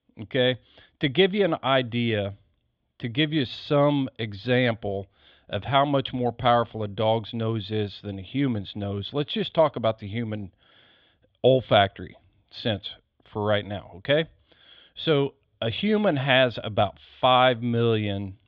Okay. To give you an idea, to give you some example of how much more powerful a dog's nose is than a human's nose, let's just talk about the human olfactory sense for right now. Okay. So a human has about 5 million